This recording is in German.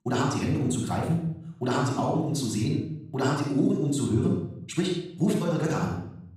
Oder haben sie Hände, um zu greifen? Oder haben sie Augen, um zu sehen? Oder haben sie Ohren, um zu hören? Sprich, ruft eure Götter an